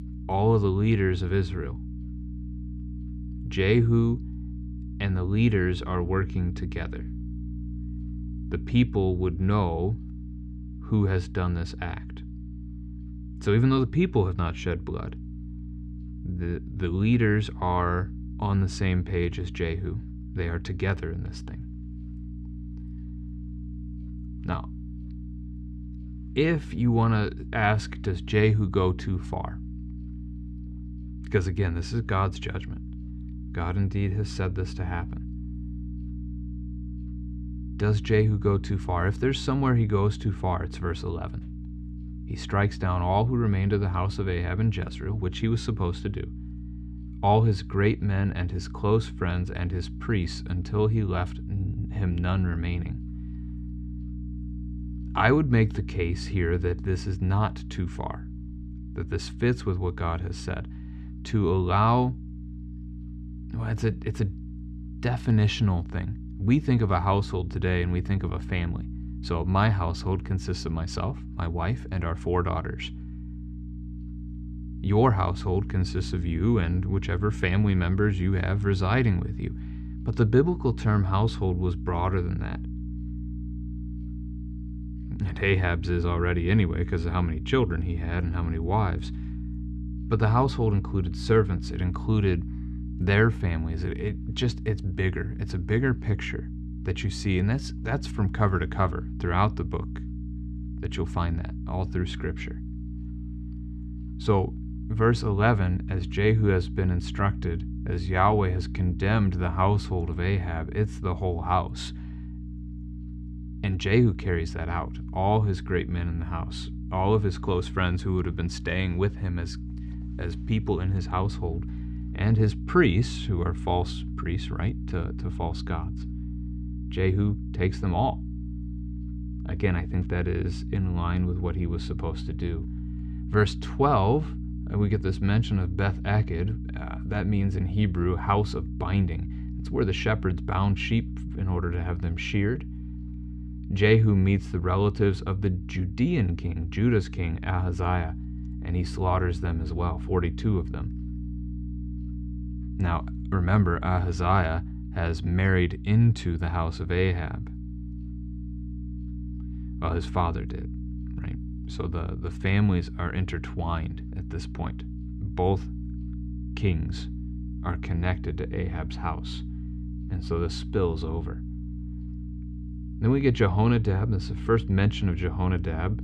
all of the leaders of Israel. Jehu and the leaders are working together. The people would know who has done this act so even though the people have not shed blood the, the leaders are on the same page as jehu they are together in this thing now if you want to ask does jehu go too far because again this is god's judgment god indeed has said this to happen does jehu go too far? if there's somewhere he goes too far, it's verse 11. he strikes down all who remained of the house of ahab and jezreel, which he was supposed to do. all his great men and his close friends and his priests until he left him none remaining. i would make the case here that this is not too far, that this fits with what god has said to allow. well, it's a, it's a definitional thing. We think of a household today and we think of a family. So, my household consists of myself, my wife, and our four daughters. Your household consists of you and whichever family members you have residing with you. But the biblical term household was broader than that. And Ahab's is already, anyway, because of how many children he had and how many wives. But the household included servants, it included their families it, it just it's bigger it's a bigger picture that you see and that's that's from cover to cover throughout the book that you'll find that all through scripture so verse 11 as jehu has been instructed as yahweh has condemned the household of ahab it's the whole house and jehu carries that out all his great men in the house all of his close friends who would have been staying with him as as people in his household and his priests, who are false priests, right, to, to false gods, Jehu takes them all. Again, I think that is in line with what he was supposed to do. Verse 12, we get this mention of Beth Echid. Uh, that means in Hebrew, house of binding. It's where the shepherds bound sheep in order to have them sheared. Jehu meets the relatives of the Judean king, Judah's king, Ahaziah, and he slaughters them as well, 42 of them. Now, remember, Ahaziah has married into the house of Ahab. Well, his father did, right? So the, the families are intertwined at this point. Both kings are connected to Ahab's house. And so this spills over. Then we get Jehonadab. This is the first mention of Jehonadab